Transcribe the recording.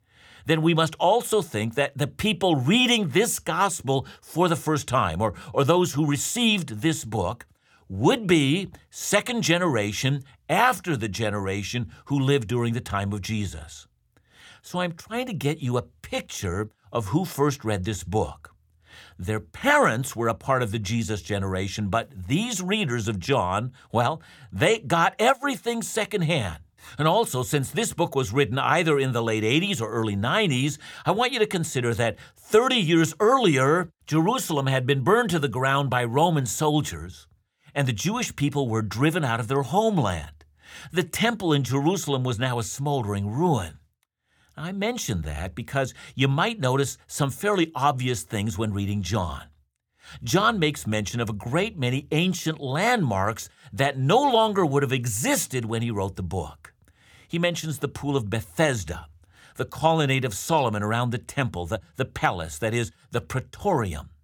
Then we must also think that the people reading this gospel for the first time, or, or those who received this book, would be second generation after the generation who lived during the time of Jesus. So I'm trying to get you a picture of who first read this book. Their parents were a part of the Jesus generation, but these readers of John, well, they got everything secondhand. And also, since this book was written either in the late 80s or early 90s, I want you to consider that 30 years earlier, Jerusalem had been burned to the ground by Roman soldiers, and the Jewish people were driven out of their homeland. The temple in Jerusalem was now a smoldering ruin. I mention that because you might notice some fairly obvious things when reading John. John makes mention of a great many ancient landmarks that no longer would have existed when he wrote the book he mentions the pool of bethesda the colonnade of solomon around the temple the, the palace that is the praetorium